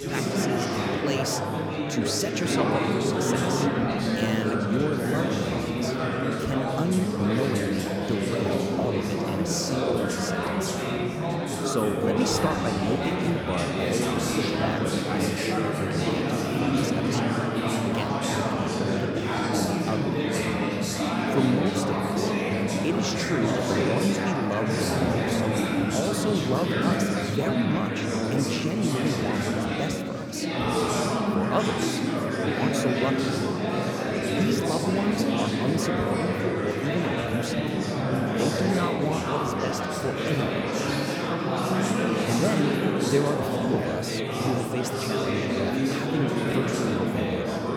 practices in place to set yourself up for success, and your loved ones. Can unknowingly derail all of it in a single sentence. So let me start by nipping in the bud all of the pushback that I am assuredly gonna get from this episode. Again, the good, the bad, and the ugly. For most of us, it is true that the ones we love the most also love us very much and genuinely want what is best for us. For others who aren't so lucky, these loved ones are unsupportive or even abusive. They do not want what is best for anyone, really. And then there are the few of us who have faced the challenge of having virtually no family at all.